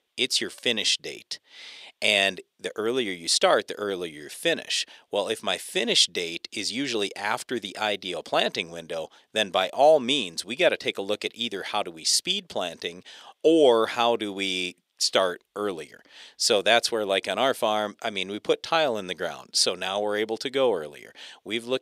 it's your finish date. And the earlier you start, the earlier you finish. Well, if my finish date is usually after the ideal planting window, then by all means we got to take a look at either how do we speed planting or how do we Start earlier. So that's where, like on our farm, I mean, we put tile in the ground. So now we're able to go earlier. We've